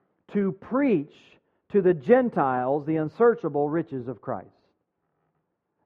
to preach to the Gentiles the unsearchable riches of Christ.